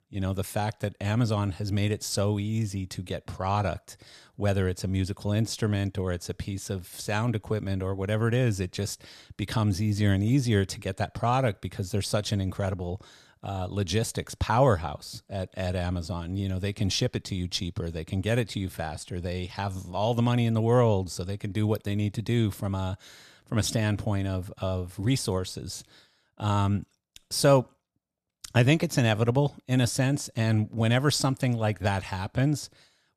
You know, the fact that Amazon has made it so easy to get product, whether it's a musical instrument or it's a piece of sound equipment or whatever it is, it just becomes easier and easier to get that product because there's such an incredible uh, logistics powerhouse at, at Amazon. You know they can ship it to you cheaper. They can get it to you faster. They have all the money in the world, so they can do what they need to do from a from a standpoint of of resources. Um, so I think it's inevitable in a sense. And whenever something like that happens,